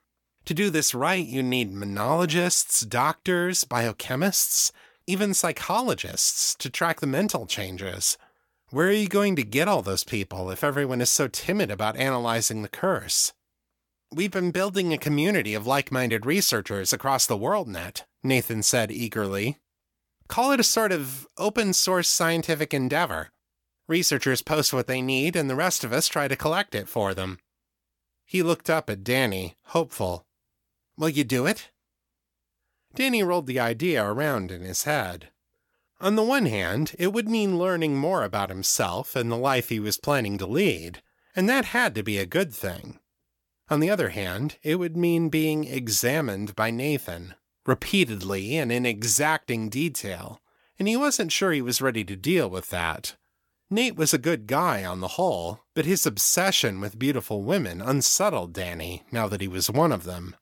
to do this right you need monologists doctors biochemists even psychologists to track the mental changes where are you going to get all those people if everyone is so timid about analyzing the curse we've been building a community of like-minded researchers across the world net nathan said eagerly call it a sort of open-source scientific endeavor researchers post what they need and the rest of us try to collect it for them he looked up at danny hopeful will you do it Danny rolled the idea around in his head. On the one hand, it would mean learning more about himself and the life he was planning to lead, and that had to be a good thing. On the other hand, it would mean being examined by Nathan, repeatedly and in exacting detail, and he wasn't sure he was ready to deal with that. Nate was a good guy on the whole, but his obsession with beautiful women unsettled Danny now that he was one of them.